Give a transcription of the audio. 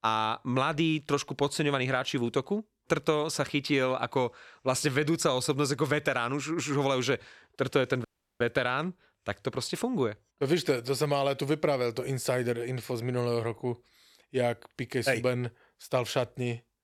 a mladý, trošku podceňovaný hráči v útoku. Trto sa chytil ako vlastne vedúca osobnosť, ako veterán. Už, už hovoľajú, že Trto je ten veterán. Tak to proste funguje víš, to, to som ale tu vypravil to insider info z minulého roku, jak Pique Subén hey. stal v šatni.